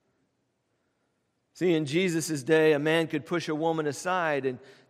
see in jesus' day a man could push a woman aside and